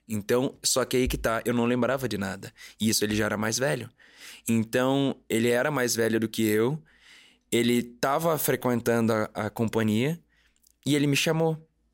Então, só que aí que tá. Eu não lembrava de nada. E isso, ele já era mais velho. Então, ele era mais velho do que eu. Ele estava frequentando a, a companhia... E ele me chamou,